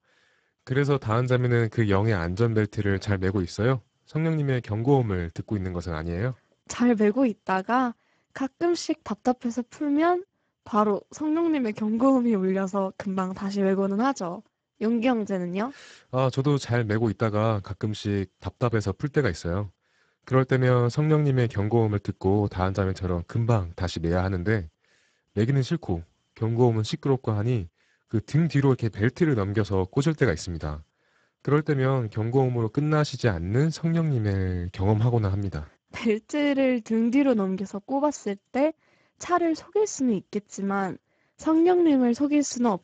그래서 다한자매는 그 영의 안전벨트를 잘 메고 있어요. 성령님의 경고음을 듣고 있는 것은 아니에요. 잘 메고 있다가 가끔씩 답답해서 풀면 바로 성령님의 경고음이 울려서 금방 다시 메고는 하죠. 용기 형제는요? 아 저도 잘 메고 있다가 가끔씩 답답해서 풀 때가 있어요. 그럴 때면 성령님의 경고음을 듣고 다한자매처럼 금방 다시 메야 하는데 메기는 싫고 경고음은 시끄럽고 하니 그등 뒤로 이렇게 벨트를 넘겨서 꽂을 때가 있습니다. 그럴 때면 경고음으로 끝나시지 않는 성령님을 경험하거나 합니다. 벨트를 등 뒤로 넘겨서 꼽았을 때 차를 속일 수는 있겠지만 성령님을 속일 수는